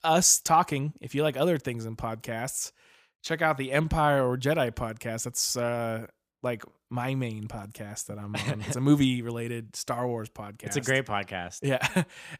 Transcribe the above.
us talking if you like other things in podcasts check out the empire or jedi podcast that's uh like my main podcast that i'm on it's a movie related star wars podcast it's a great podcast yeah